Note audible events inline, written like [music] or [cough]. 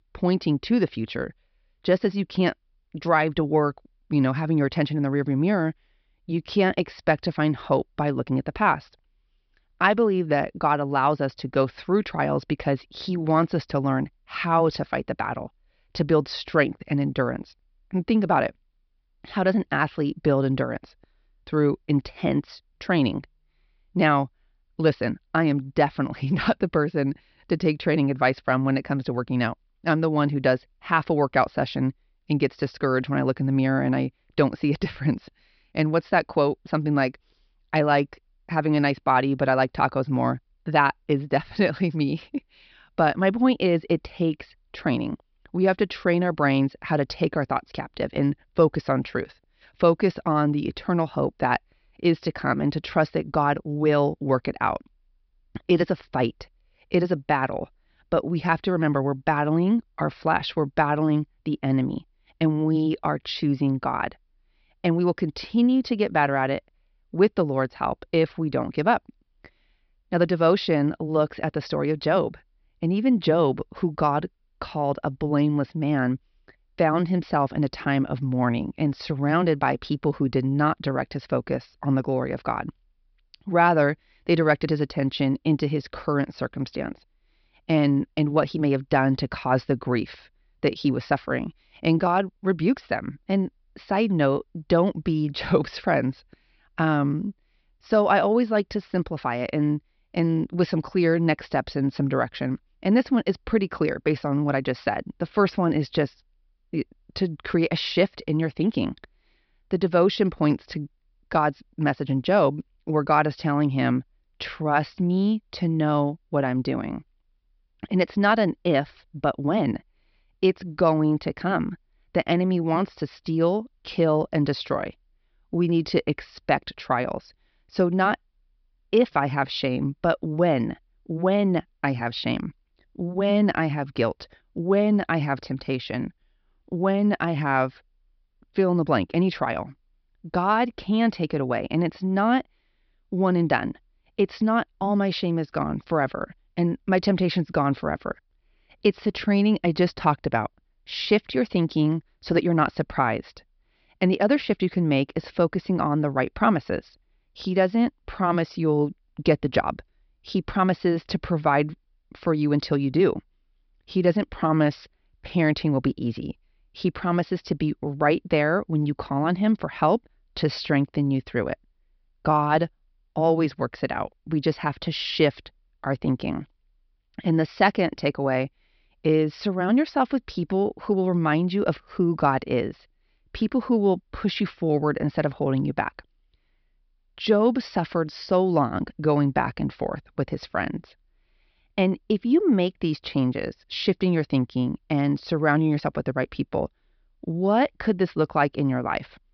pointing to the future. Just as you can't drive to work, you know, having your attention in the rearview mirror, you can't expect to find hope by looking at the past. I believe that God allows us to go through trials because He wants us to learn how to fight the battle, to build strength and endurance. And think about it. How does an athlete build endurance? Through intense training. Now, listen, I am definitely not the person to take training advice from when it comes to working out. I'm the one who does half a workout session and gets discouraged when I look in the mirror and I don't see a difference. And what's that quote? Something like, I like having a nice body, but I like tacos more. That is definitely me. [laughs] but my point is, it takes training. We have to train our brains how to take our thoughts captive and focus on truth, focus on the eternal hope that is to come, and to trust that God will work it out. It is a fight, it is a battle, but we have to remember we're battling our flesh, we're battling the enemy, and we are choosing God. And we will continue to get better at it with the Lord's help if we don't give up. Now, the devotion looks at the story of Job, and even Job, who God Called a blameless man, found himself in a time of mourning and surrounded by people who did not direct his focus on the glory of God. Rather, they directed his attention into his current circumstance and and what he may have done to cause the grief that he was suffering. And God rebukes them. And side note: don't be Job's friends. Um, so I always like to simplify it and and with some clear next steps and some direction. And this one is pretty clear based on what I just said. The first one is just to create a shift in your thinking. The devotion points to God's message in Job, where God is telling him, trust me to know what I'm doing. And it's not an if, but when. It's going to come. The enemy wants to steal, kill, and destroy. We need to expect trials. So, not if I have shame, but when. When I have shame when i have guilt when i have temptation when i have fill in the blank any trial god can take it away and it's not one and done it's not all my shame is gone forever and my temptation's gone forever it's the training i just talked about shift your thinking so that you're not surprised and the other shift you can make is focusing on the right promises he doesn't promise you'll get the job he promises to provide For you until you do. He doesn't promise parenting will be easy. He promises to be right there when you call on him for help to strengthen you through it. God always works it out. We just have to shift our thinking. And the second takeaway is surround yourself with people who will remind you of who God is, people who will push you forward instead of holding you back. Job suffered so long going back and forth with his friends. And if you make these changes, shifting your thinking and surrounding yourself with the right people, what could this look like in your life?